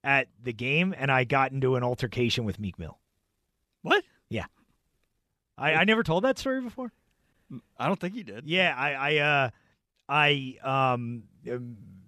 at the game, and I got into an altercation with Meek Mill. What? Yeah, I, I never told that story before. I don't think he did. Yeah, I, I, uh, I, um, uh, I,